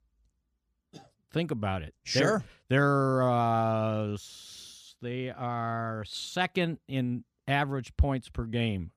Think about it. Sure, they're, they're uh, they are second in average points per game,